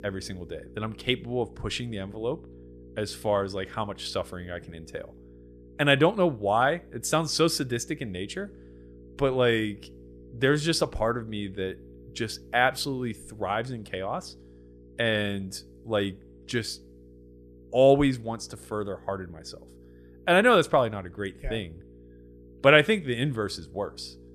every single day that i'm capable of pushing the envelope as far as like how much suffering i can entail and i don't know why it sounds so sadistic in nature but like there's just a part of me that just absolutely thrives in chaos and like just always wants to further harden myself and i know that's probably not a great yeah. thing but i think the inverse is worse